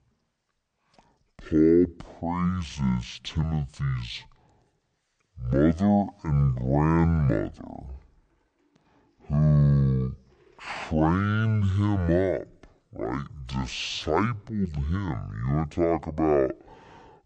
paul praises timothy's mother and grandmother who trained him up right discipled him you want to talk about